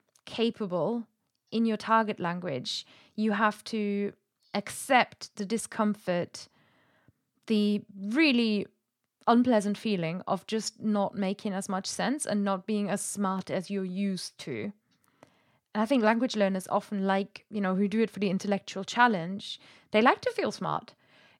capable in your target language you have to accept the discomfort the really unpleasant feeling of just not making as much sense and not being as smart as you're used to and i think language learners often like you know who do it for the intellectual challenge they like to feel smart